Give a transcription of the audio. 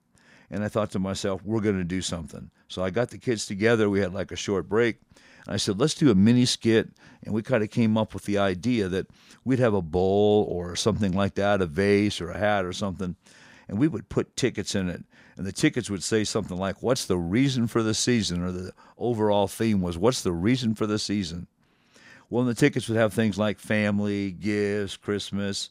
and i thought to myself we're going to do something so i got the kids together we had like a short break and i said let's do a mini skit and we kind of came up with the idea that we'd have a bowl or something like that a vase or a hat or something and we would put tickets in it and the tickets would say something like what's the reason for the season or the overall theme was what's the reason for the season well, and the tickets would have things like family, gifts, christmas,